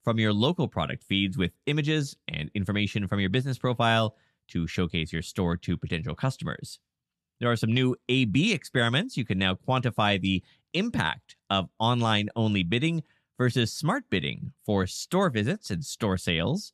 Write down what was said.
from your local product feeds with images and information from your business profile to showcase your store to potential customers. There are some new AB experiments. You can now quantify the impact of online only bidding. Versus smart bidding for store visits and store sales.